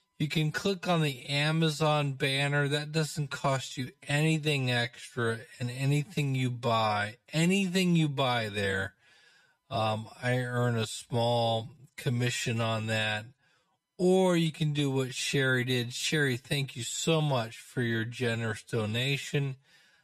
You can click on the Amazon banner. That doesn't cost you anything extra. And anything you buy, anything you buy there, um, I earn a small commission on that. Or you can do what Sherry did. Sherry, thank you so much for your generous donation.